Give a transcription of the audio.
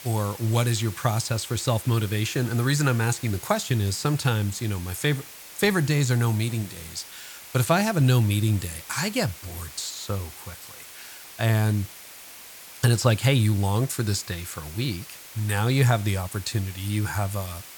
or what is your process for self motivation and the reason i'm asking the question is sometimes you know my favorite favorite days are no meeting days but if i have a no meeting day i get bored so quickly and and it's like hey you longed for this day for a week now you have the opportunity you have a